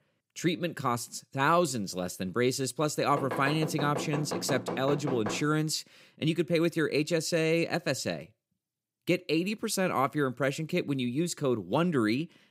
Treatment costs thousands less than braces, plus, they offer financing options, accept eligible insurance, and you could pay with your HSA, FSA. Get 80% off your impression kit when you use code WONDERY